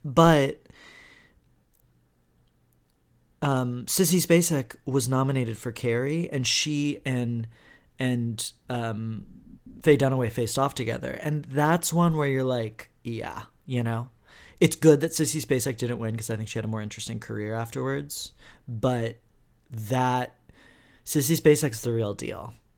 but um, Sissy Spacek was nominated for Carrie, and she and and um, Faye Dunaway faced off together, and that's one where you're like, yeah, you know, it's good that Sissy Spacek didn't win because I think she had a more interesting career afterwards. But that Sissy Spacek is the real deal,